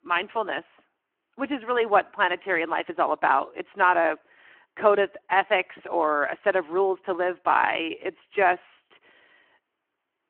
mindfulness which is really what planetary life is all about it's not a code of ethics or a set of rules to live by it's just